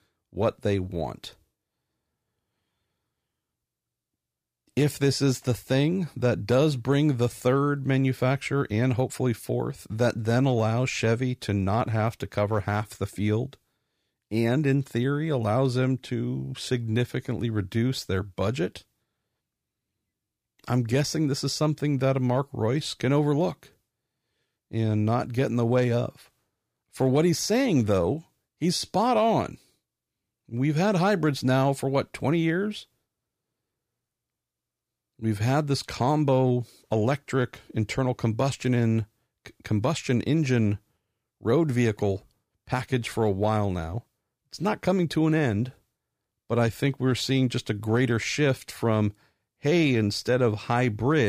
what they want. If this is the thing that does bring the third manufacturer and hopefully fourth, that then allows Chevy to not have to cover half the field, and in theory allows them to significantly reduce their budget, I'm guessing this is something that a Mark Royce can overlook and not get in the way of. For what he's saying, though, he's spot on. We've had hybrids now for what, 20 years? We've had this combo electric internal combustion in c- combustion engine road vehicle package for a while now. It's not coming to an end, but I think we're seeing just a greater shift from hey instead of